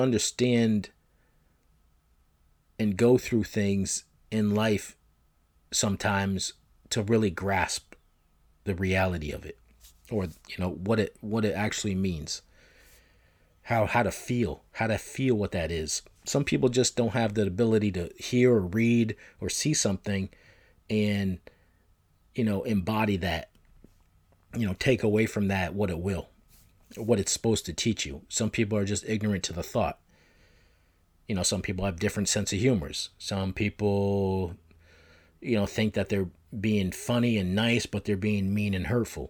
understand and go through things in life sometimes to really grasp the reality of it, or you know what it what it actually means how how to feel, how to feel what that is. Some people just don't have the ability to hear or read or see something and you know embody that. You know, take away from that what it will. What it's supposed to teach you. Some people are just ignorant to the thought. You know, some people have different sense of humors. Some people, you know, think that they're being funny and nice, but they're being mean and hurtful.